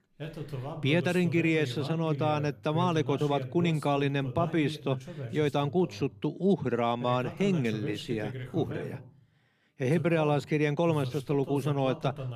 Pietarin kirjeessä sanotaan, että maalikot ovat kuninkaallinen papisto, joita on kutsuttu uhraamaan hengellisiä uhreja. Ja Hebrealaiskirjan 13 luku sanoo, että